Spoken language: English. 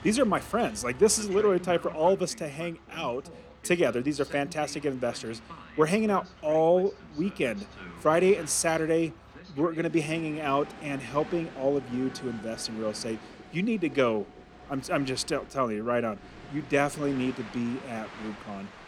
These are my friends. Like, this is literally a time for all of us to hang out together. These are fantastic investors. We're hanging out all weekend. Friday and Saturday, we're going to be hanging out and helping all of you to invest in real estate. You need to go i'm just telling you right on you definitely need to be at RubeCon